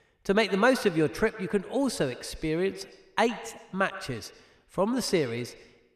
To make the most of your trip, you can also experience eight matches from the series